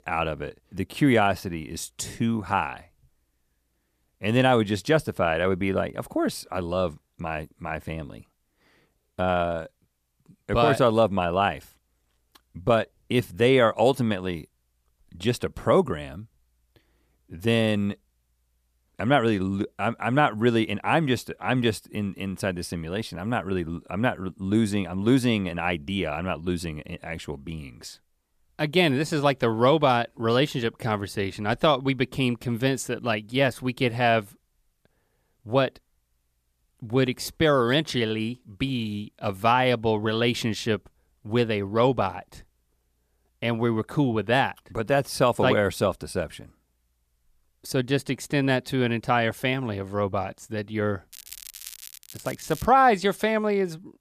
out of it, the curiosity is too high. And then I would just justify it. I would be like, "Of course, I love my my family. Uh, of but, course, I love my life. But if they are ultimately just a program, then." I'm not really. I'm not really, and I'm just. I'm just in inside the simulation. I'm not really. I'm not losing. I'm losing an idea. I'm not losing actual beings. Again, this is like the robot relationship conversation. I thought we became convinced that, like, yes, we could have what would experientially be a viable relationship with a robot, and we were cool with that. But that's self-aware self-deception so just extend that to an entire family of robots that you're it's like surprise your family is